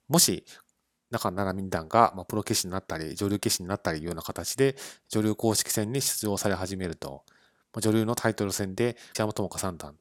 もし中み2段がプロ決士になったり女流決士になったりというような形で女流公式戦に出場され始めると女流のタイトル戦で北山智香三段